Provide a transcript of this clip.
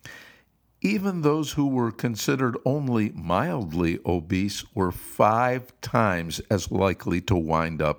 even those who were considered only mildly obese were five times as likely to wind